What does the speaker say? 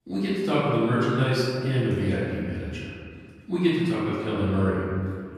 we get to talk with a merchandise and a VIP manager. We get to talk with Kelly Murray.